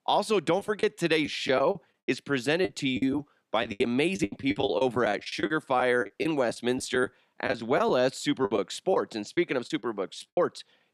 Also, don't forget today's show is presented to you by the amazing people over at Sugarfire in Westminster, as well as SuperBook Sports. And speaking of Superbook Sports,